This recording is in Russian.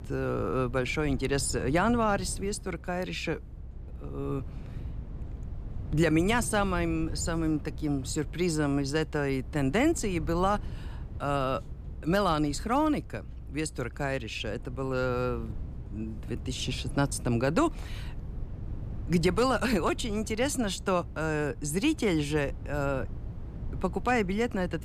э, большой интерес. Январь из Вестура Кайриша. Э, для меня самым самым таким сюрпризом из этой тенденции была э, Мелана из Хроника Вестура Кайриша. Это было в 2016 году, где было очень интересно, что э, зритель же... Э, покупая билет на этот